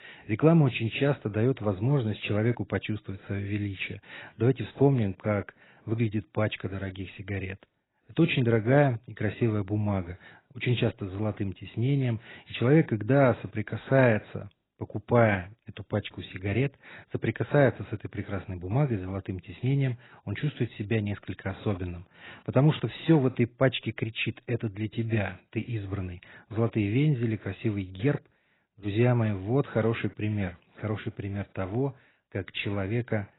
Реклама очень часто дает возможность человеку почувствовать свое величие. Давайте вспомним, как выглядит пачка дорогих сигарет. Это очень дорогая и красивая бумага, очень часто с золотым теснением, и человек, когда соприкасается... Покупая эту пачку сигарет, соприкасается с этой прекрасной бумагой, с золотым тиснением, он чувствует себя несколько особенным. Потому что все в этой пачке кричит «это для тебя, ты избранный». Золотые вензели, красивый герб. Друзья мои, вот хороший пример. Хороший пример того, как человека